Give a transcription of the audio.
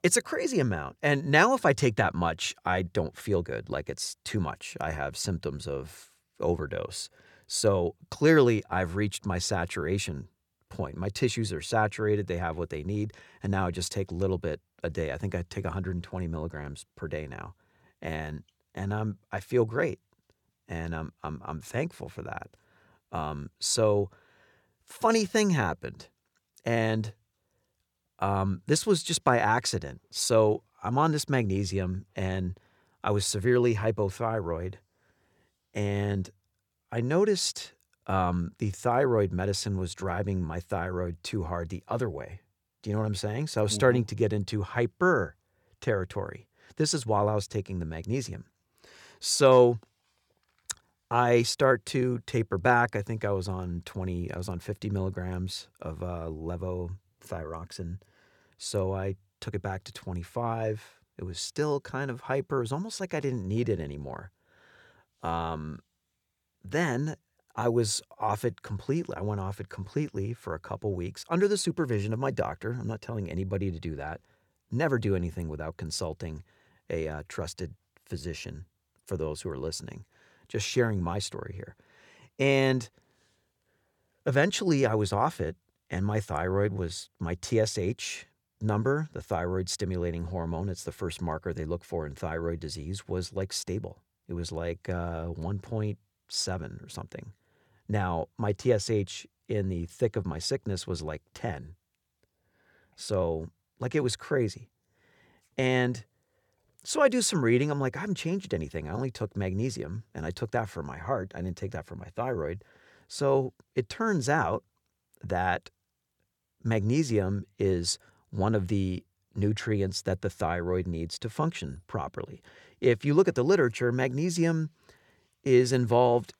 It's a crazy amount. And now, if I take that much, I don't feel good. Like it's too much. I have symptoms of overdose. So clearly, I've reached my saturation point. My tissues are saturated, they have what they need. And now I just take a little bit a day. I think I take 120 milligrams per day now. And, and I'm, I feel great and I'm, I'm, I'm thankful for that. Um, so, funny thing happened. And um, this was just by accident. So, I'm on this magnesium and I was severely hypothyroid. And I noticed um, the thyroid medicine was driving my thyroid too hard the other way. Do you know what I'm saying? So, I was starting yeah. to get into hyper territory. This is while I was taking the magnesium, so I start to taper back. I think I was on twenty, I was on fifty milligrams of uh, levothyroxine, so I took it back to twenty-five. It was still kind of hyper. It was almost like I didn't need it anymore. Um, then I was off it completely. I went off it completely for a couple of weeks under the supervision of my doctor. I'm not telling anybody to do that. Never do anything without consulting. A uh, trusted physician for those who are listening, just sharing my story here. And eventually I was off it, and my thyroid was my TSH number, the thyroid stimulating hormone. It's the first marker they look for in thyroid disease, was like stable. It was like uh, 1.7 or something. Now, my TSH in the thick of my sickness was like 10. So, like, it was crazy. And so I do some reading, I'm like, I haven't changed anything. I only took magnesium, and I took that for my heart. I didn't take that for my thyroid. So, it turns out that magnesium is one of the nutrients that the thyroid needs to function properly. If you look at the literature, magnesium is involved